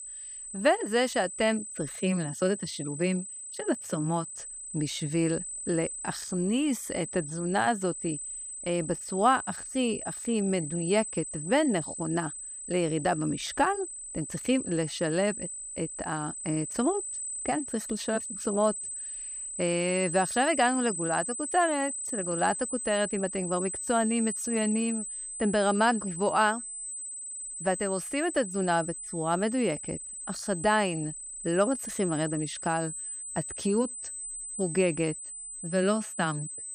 וזה שאתם צריכים לעשות את השילובים של הצומות בשביל להכניס את התזונה הזאת בצורה הכי הכי מדויקת ונכונה לירידה במשקל. אתם צריכים לשלב את, את הצומות. כן, צריך לשלב את הצומות. ועכשיו הגענו לגולת הכותרת. לגולת הכותרת, אם אתם כבר מקצוענים מצוינים, אתם ברמה גבוהה, ואתם עושים את התזונה בצורה מדויקת, אך עדיין לא מצליחים לרדת למשקל. התקיעות רוגגת, ולא סתם,